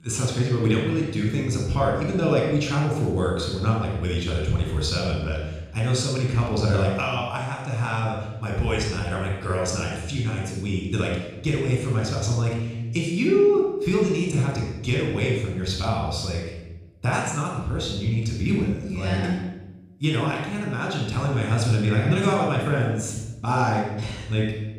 This sounds crazy, but we don't really do things apart, even though like we travel for work. So we're not like with each other 24-7. But I know so many couples that are like, Oh, I have to have my boys' night or my girls' night a few nights a week to like get away from my spouse. I'm like, if you feel the need to have to get away from your spouse, like that's not the person you need to be with. Yeah. Like, you know, I can't imagine telling my husband and be like, I'm gonna go out with my friends. Bye. like